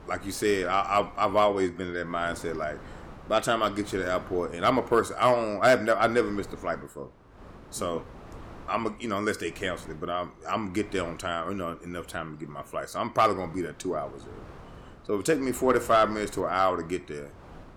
like you said i I've, I've always been in that mindset like by the time i get to the airport and i'm a person i don't i have never i never missed a flight before so mm-hmm. I'm, you know, unless they cancel it, but I'm, I'm get there on time, you know, enough time to get my flight. So I'm probably gonna be there two hours early. So it take me forty five minutes to an hour to get there.